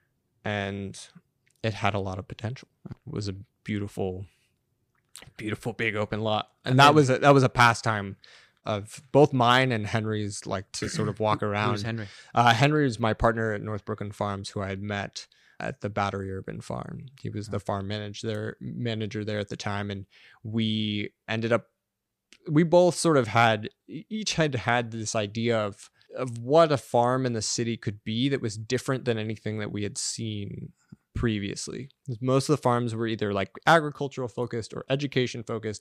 and it had a lot of potential it was a beautiful beautiful big open lot and that was a, that was a pastime of both mine and Henry's, like to sort of walk around. Who, who's Henry? Uh, Henry was my partner at North Brooklyn Farms, who I had met at the Battery Urban Farm. He was oh. the farm manage there, manager there at the time. And we ended up, we both sort of had each had had this idea of of what a farm in the city could be that was different than anything that we had seen. Previously, most of the farms were either like agricultural focused or education